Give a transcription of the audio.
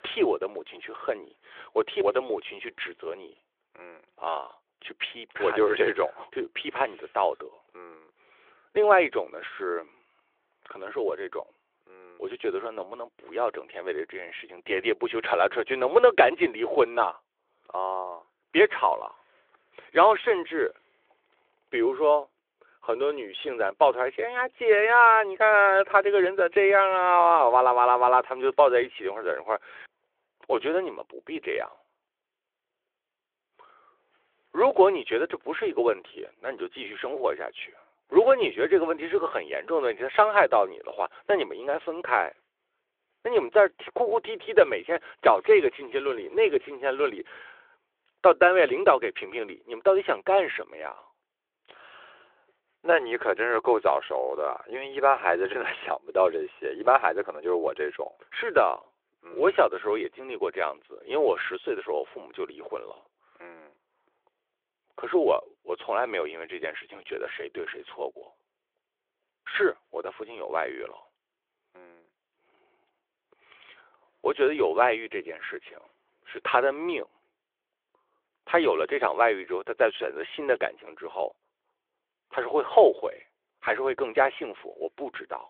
替我的母亲去恨你，我替我的母亲去指责你。嗯啊，去批判我就是这种，就批判你的道德。嗯，另外一种呢是，可能是我这种，嗯，我就觉得说，能不能不要整天为了这件事情喋喋不休、吵来吵去？能不能赶紧离婚呢？啊、哦，别吵了。然后甚至，比如说很多女性在抱团，哎呀姐呀，你看,看她这个人咋这样啊？哇啦哇啦哇啦,哇啦！”他们就抱在一起一块儿在一块儿。我觉得你们不必这样。如果你觉得这不是一个问题，那你就继续生活下去。如果你觉得这个问题是个很严重的问题，它伤害到你的话，那你们应该分开。那你们在哭哭啼啼的，每天找这个亲戚论理，那个亲戚论理，到单位领导给评评理，你们到底想干什么呀？那你可真是够早熟的，因为一般孩子真的想不到这些，一般孩子可能就是我这种。是的，嗯、我小的时候也经历过这样子，因为我十岁的时候，我父母就离婚了。嗯。可是我我从来没有因为这件事情觉得谁对谁错过，是我的父亲有外遇了，嗯，我觉得有外遇这件事情是他的命，他有了这场外遇之后，他在选择新的感情之后，他是会后悔，还是会更加幸福？我不知道